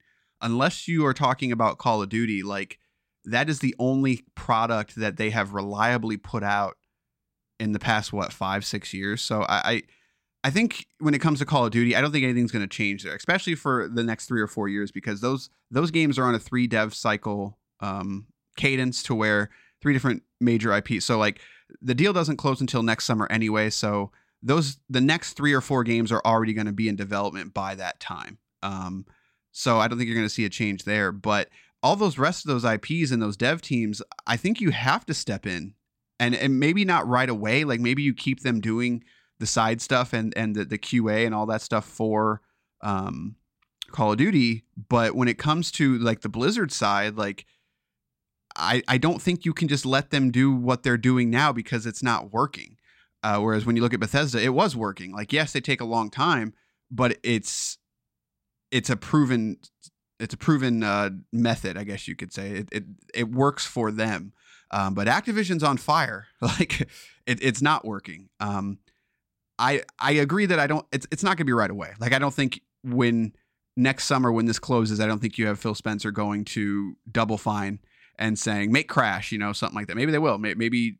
Unless you are talking about Call of Duty, like that is the only product that they have reliably put out in the past what five six years so i i, I think when it comes to call of duty i don't think anything's going to change there especially for the next three or four years because those those games are on a three dev cycle um cadence to where three different major ips so like the deal doesn't close until next summer anyway so those the next three or four games are already going to be in development by that time um so i don't think you're going to see a change there but all those rest of those IPs and those dev teams, I think you have to step in, and and maybe not right away. Like maybe you keep them doing the side stuff and, and the, the QA and all that stuff for um, Call of Duty. But when it comes to like the Blizzard side, like I I don't think you can just let them do what they're doing now because it's not working. Uh, whereas when you look at Bethesda, it was working. Like yes, they take a long time, but it's it's a proven. It's a proven uh, method, I guess you could say. It it, it works for them. Um, but Activision's on fire. Like, it, it's not working. Um, I I agree that I don't, it's, it's not going to be right away. Like, I don't think when next summer, when this closes, I don't think you have Phil Spencer going to Double Fine and saying, make Crash, you know, something like that. Maybe they will. Maybe,